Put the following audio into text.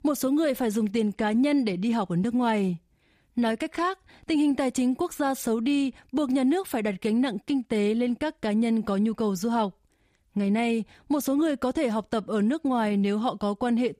một số người phải dùng tiền cá nhân để đi học ở nước ngoài nói cách khác tình hình tài chính quốc gia xấu đi buộc nhà nước phải đặt gánh nặng kinh tế lên các cá nhân có nhu cầu du học ngày nay một số người có thể học tập ở nước ngoài nếu họ có quan hệ